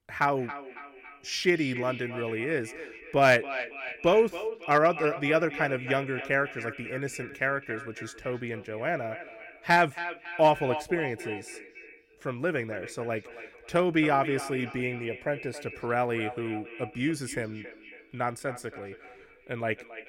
how shitty London really is. But both are other, the other kind of younger characters, like the innocent characters, which is Toby and Joanna, have awful experiences from living there. So, like, Toby obviously being the apprentice to Pirelli who abuses him nonsensically and like